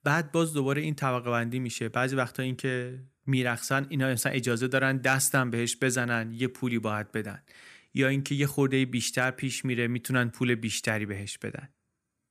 بعد باز دوباره این طبقه بندی میشه بعضی وقتا این که میرخصن اینا مثلا اجازه دارن دستم بهش بزنن یه پولی باید بدن یا اینکه یه خورده بیشتر پیش میره میتونن پول بیشتری بهش بدن